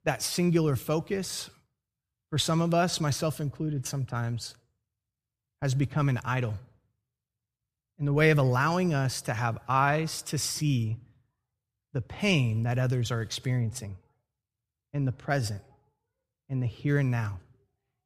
that singular focus for some of us, myself included, sometimes has become an idol in the way of allowing us to have eyes to see the pain that others are experiencing in the present in the here and now